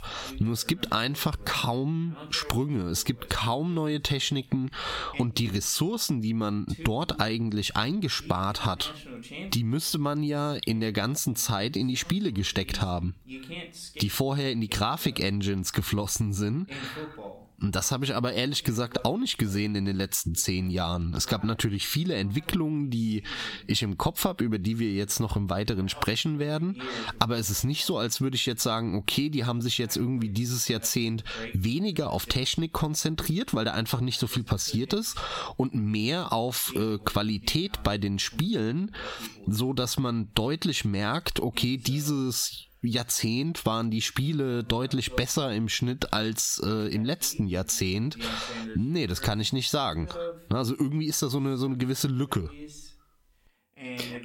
Nur es gibt einfach kaum Sprünge, es gibt kaum neue Techniken und die Ressourcen, die man dort eigentlich eingespart hat, die müsste man ja in der ganzen Zeit in die Spiele gesteckt haben. Die vorher in die Grafik-Engines geflossen sind. das habe ich aber ehrlich gesagt auch nicht gesehen in den letzten zehn Jahren. Es gab natürlich viele Entwicklungen, die ich im Kopf habe, über die wir jetzt noch im Weiteren sprechen werden. Aber es ist nicht so, als würde ich jetzt sagen, okay, die haben sich jetzt irgendwie dieses Jahrzehnt weniger auf Technik konzentriert, weil da einfach nicht so viel passiert ist. Und mehr auf äh, Qualität bei den Spielen, so dass man deutlich merkt, okay, dieses Jahrzehnt waren die Spiele deutlich besser im Schnitt als äh, im letzten Jahrzehnt. Nee, das kann ich nicht sagen. Also, irgendwie ist das so eine so eine gewisse Lücke.